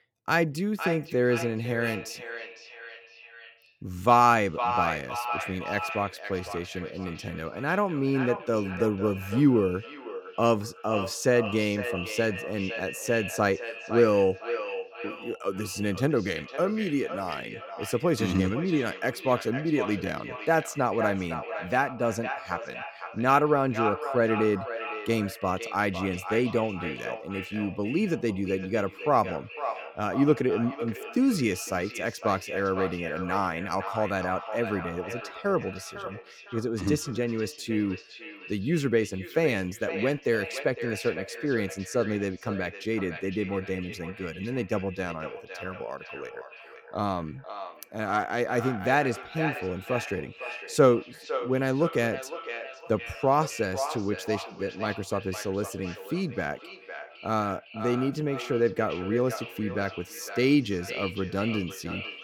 i do think there is an inherent vibe bias between xbox playstation and nintendo and i don't mean that the the reviewer of of said game from said, and at said site will oh, this is a nintendo game immediate nine it's a playstation mm-hmm. game immediate nine. xbox immediately down that's not what i mean that doesn't happen not around your accredited GameSpots, IGNs, they don't do that. And if you believe that they do that, you got a problem. Uh, you look at it, enthusiast sites, Xbox era rating it a nine. I'll call that out every day. That was a terrible decision because it was mm-hmm. disingenuous to the user base and fans that went there expecting a certain experience and suddenly they become back jaded. They did more damage than good. And then they doubled down on it with a terrible article later. Um, and I, I think that is painful and frustrating. So when I look at the process to which they that Microsoft is soliciting feedback, uh, they need to make sure they've got realistic feedback with stages of redundancy